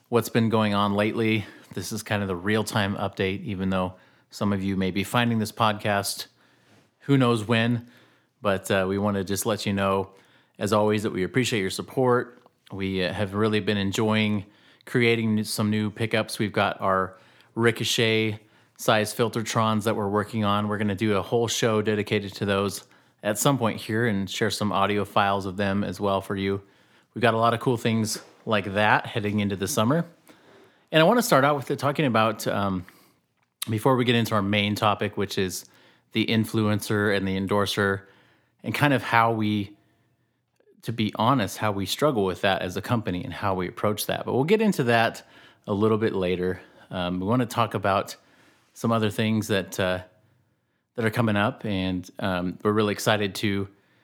what's been going on lately this is kind of the real-time update even though some of you may be finding this podcast who knows when but uh, we want to just let you know as always, that we appreciate your support. We have really been enjoying creating some new pickups. We've got our ricochet size filter trons that we're working on. We're going to do a whole show dedicated to those at some point here, and share some audio files of them as well for you. We've got a lot of cool things like that heading into the summer. And I want to start out with it talking about um, before we get into our main topic, which is the influencer and the endorser, and kind of how we. To be honest, how we struggle with that as a company and how we approach that, but we'll get into that a little bit later. Um, we want to talk about some other things that uh, that are coming up, and um, we're really excited to